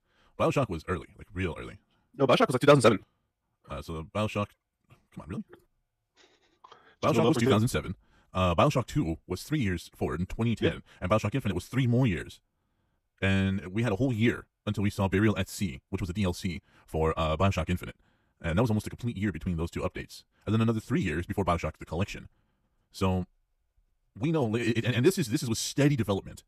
BioShock was early, like real early. No, BioShock was like 2007. Uh so BioShock Come on, really? Just BioShock was 2007. Two. Uh BioShock 2 was three years forward in 2010 yep. and Bioshock Infinite was three more years and we had a whole year until we saw burial at sea which was a DLC for uh, Bioshock Infinite and that was almost a complete year between those two updates and then another three years before Bioshock the collection. So we know it, it, and, and this is this is with steady development.